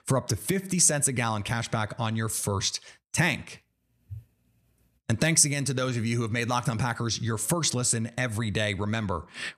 for up to 50 cents a gallon cash back on your first tank. And thanks again to those of you who have made Lockdown Packers your first listen every day. Remember,